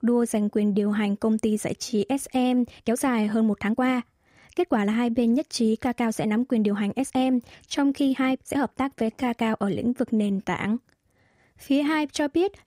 đua giành quyền điều hành công ty giải trí SM kéo dài hơn một tháng qua. Kết quả là hai bên nhất trí Kakao sẽ nắm quyền điều hành SM, trong khi hai sẽ hợp tác với Kakao ở lĩnh vực nền tảng. Phía hai cho biết